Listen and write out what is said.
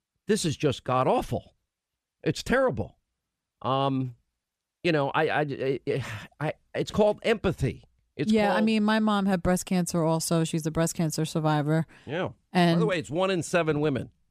this is just god awful it's terrible um, you know I, I, I, I it's called empathy it's yeah, cold. I mean my mom had breast cancer also. She's a breast cancer survivor. Yeah. And by the way, it's 1 in 7 women,